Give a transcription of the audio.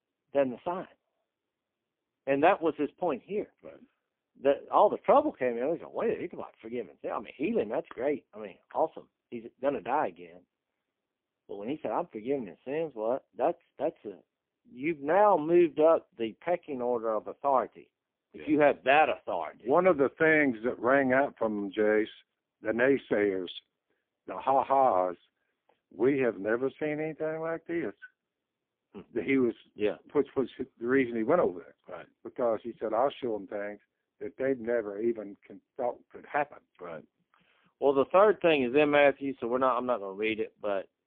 than the sign, and that was his point here. Right. That all the trouble came in. He's like, wait, well, he's about say I mean, healing—that's great. I mean, awesome. He's gonna die again. But when he said, I'm forgiven his sins, what that's that's a you've now moved up the pecking order of authority. If yep. you have that authority, one of the things that rang out from Jace, the naysayers, the ha ha's, we have never seen anything like this. That hmm. he was, yeah, which was the reason he went over there, right? Because he said, I'll show them things that they've never even thought could happen, right? Well, the third thing is in Matthew, so we're not, I'm not going to read it, but.